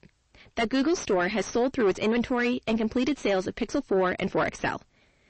That Google Store has sold through its inventory and completed sales of Pixel 4 and 4XL.